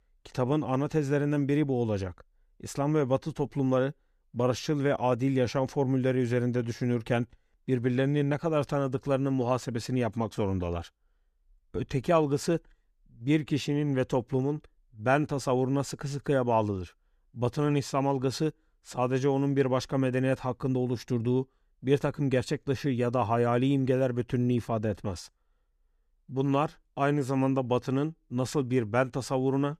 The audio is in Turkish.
Kitabın ana tezlerinden biri bu olacak. İslam ve Batı toplumları barışçıl ve adil yaşam formülleri üzerinde düşünürken birbirlerini ne kadar tanıdıklarının muhasebesini yapmak zorundalar. Öteki algısı bir kişinin ve toplumun ben tasavvuruna sıkı sıkıya bağlıdır. Batı'nın İslam algısı sadece onun bir başka medeniyet hakkında oluşturduğu bir takım gerçek dışı ya da hayali imgeler bütününü ifade etmez. Bunlar aynı zamanda batının nasıl bir ben tasavvuruna